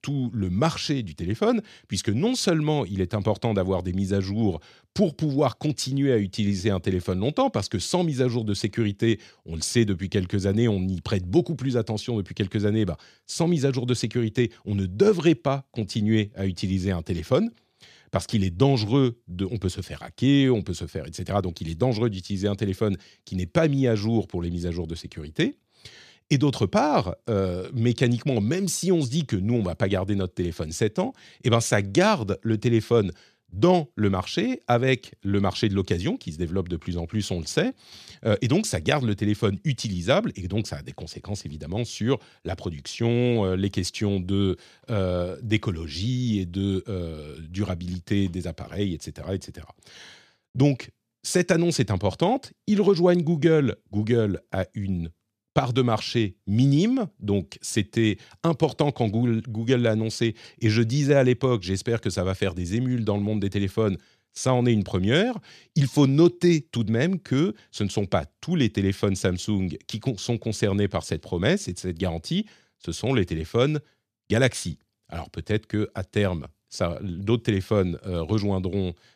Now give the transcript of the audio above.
tout le marché du téléphone, puisque non seulement il est important d'avoir des mises à jour pour pouvoir continuer à utiliser un téléphone longtemps, parce que sans mise à jour de sécurité, on le sait depuis quelques années, on y prête beaucoup plus attention depuis quelques années, bah, sans mise à jour de sécurité, on ne devrait pas continuer à utiliser un téléphone parce qu'il est dangereux de, On peut se faire hacker, on peut se faire, etc. Donc il est dangereux d'utiliser un téléphone qui n'est pas mis à jour pour les mises à jour de sécurité. Et d'autre part, euh, mécaniquement, même si on se dit que nous, on ne va pas garder notre téléphone 7 ans, eh bien ça garde le téléphone dans le marché, avec le marché de l'occasion qui se développe de plus en plus, on le sait. Euh, et donc, ça garde le téléphone utilisable, et donc ça a des conséquences, évidemment, sur la production, euh, les questions de, euh, d'écologie et de euh, durabilité des appareils, etc., etc. Donc, cette annonce est importante. Ils rejoignent Google. Google a une... Part de marché minime, donc c'était important quand Google, Google l'a annoncé. Et je disais à l'époque, j'espère que ça va faire des émules dans le monde des téléphones. Ça en est une première. Il faut noter tout de même que ce ne sont pas tous les téléphones Samsung qui sont concernés par cette promesse et de cette garantie. Ce sont les téléphones Galaxy. Alors peut-être que à terme ça, d'autres téléphones euh, rejoindront euh,